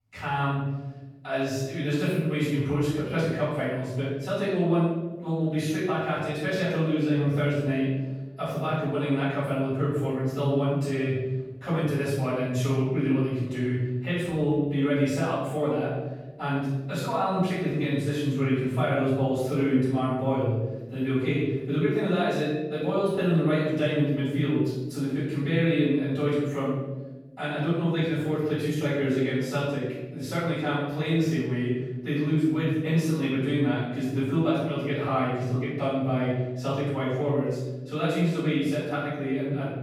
calm. as I mean, there's different ways you can approach, especially cup finals. But Celtic will want will, will be straight back at it, especially after losing on Thursday night, off the back of winning that cup final with a poor performance, they'll want to. Come into this one and show really what they can do. Hibbs will be ready set up for that. And if Scott Allen particularly can get in positions where he can fire those balls through into Martin Boyle, then it'd be okay. But the weird thing with that is that like, Boyle's playing on the right of a diamond in midfield. So they've got Kimberry and, and dodge up front. And I don't know if they can afford to play two strikers against Celtic. They certainly can't play in the same way. They'd lose width instantly by doing that because the fullbacks won't be able to get high because they'll get done by Celtic's wide forwards. So that changes the way you set up tactically. And I